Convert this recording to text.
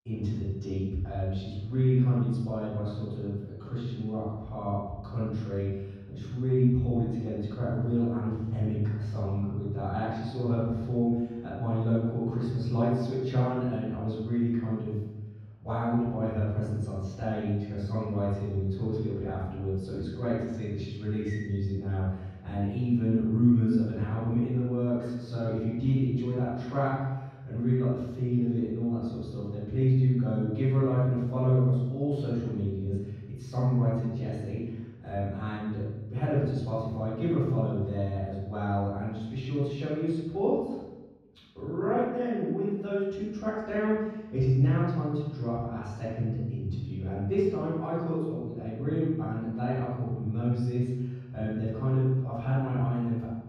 into the deep um, she's really kind of inspired by sort of christian rock pop country i just really pulled it together to create a real anthemic song with that i actually saw her perform at my local christmas lights switch on and i was really kind of Wowed by her presence on stage, her songwriting, and we talked a little bit afterwards. So it's great to see that she's releasing music now and even rumours of an album in the works. So if you did enjoy that track and really like the feel of it and all that sort of stuff, then please do go give her a like and a follow across all social medias. It's songwriter Jessie. Um, and head over to Spotify, give her a follow there as well, and just be sure to show her your support right then with those two tracks down it is now time to drop our second interview and this time i caught up with a brilliant band they are called moses and um, they've kind of i've had my eye on them for